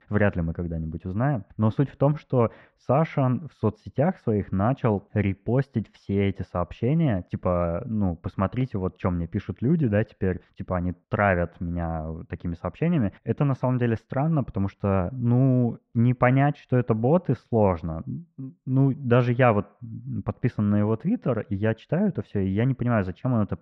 вряд ли мы когда-нибудь узнаем. Но суть в том, что Саша в соцсетях своих начал репостить все эти сообщения, типа, ну, посмотрите, вот что мне пишут люди, да, теперь, типа, они травят меня такими сообщениями. Это на самом деле странно, потому что, ну, не понять, что это боты, сложно. Ну, даже я вот подписан на его твиттер, и я читаю это все, и я не понимаю, зачем он это